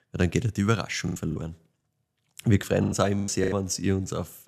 weil dann geht ja die Überraschung verloren. Wir freuen uns auch immer sehr, wenn ihr uns auf